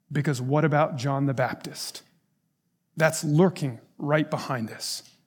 Because what about John the Baptist? That's lurking right behind this.